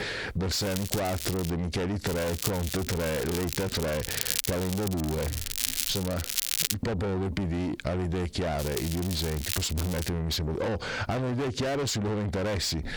Bersani 4, De Micheli 3, Conte 3, Leita 3, Calenda 2. Insomma, il popolo del PD ha le idee chiare, i dirigenti, posso permettermi, mi sembra oh, hanno le idee chiare sui loro interessi,